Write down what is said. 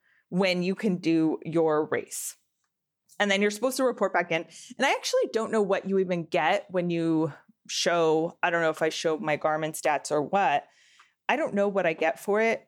when you can do your race and then you're supposed to report back in. And I actually don't know what you even get when you show. I don't know if I show my Garmin stats or what. I don't know what I get for it.